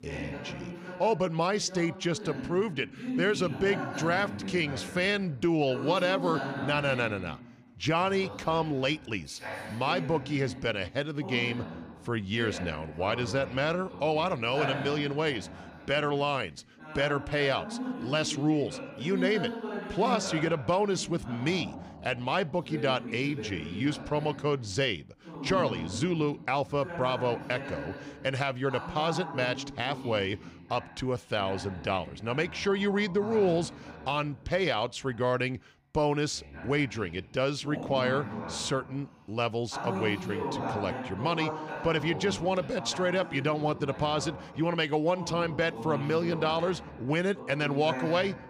Oh, but my state just approved it. There's a big DraftKings fan duel, whatever. No, no, no, no, no. Johnny, come, latelys. My bookie has been ahead of the game for years now. And why does that matter? Oh, I don't know. In a million ways. Better lines, better payouts, less rules, you name it. Plus, you get a bonus with me at mybookie.ag. Use promo code ZABE, Charlie, Zulu, Alpha, Bravo, Echo, and have your deposit matched halfway up to $1,000. Now, make sure you read the rules on payouts regarding bonus. Wagering. It does require certain levels of wagering to collect your money. But if you just want to bet straight up, you don't want the deposit, you want to make a one time bet for a million dollars, win it, and then walk away,